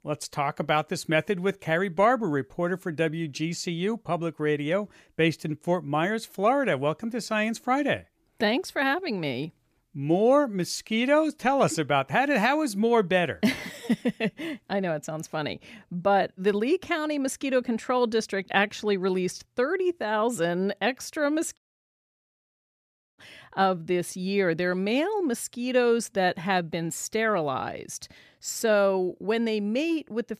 Let's talk about this method with Carrie Barber, reporter for WGCU Public Radio, based in Fort Myers, Florida. Welcome to Science Friday. Thanks for having me. More mosquitoes? Tell us about that. How, did, how is more better? I know it sounds funny, but the Lee County Mosquito Control District actually released 30,000 extra mosquitoes of this year. They're male mosquitoes that have been sterilized. So when they mate with the